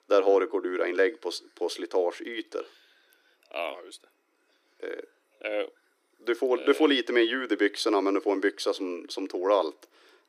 Där har du Cordura inlägg på, på slitage Ja just det. Eh, du får du får lite mer ljud i byxorna men du får en byxa som, som tål allt.